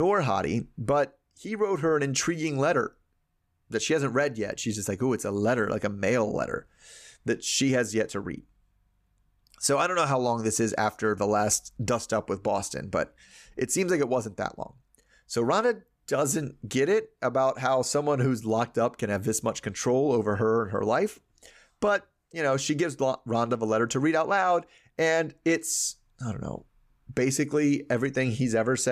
Hottie, but he wrote her an intriguing letter that she hasn't read yet. She's just like, oh, it's a letter, like a mail letter, that she has yet to read. So I don't know how long this is after the last dust up with Boston, but it seems like it wasn't that long. So Rhonda doesn't get it about how someone who's locked up can have this much control over her and her life. But, you know, she gives Rhonda the letter to read out loud, and it's, I don't know. Basically everything he's ever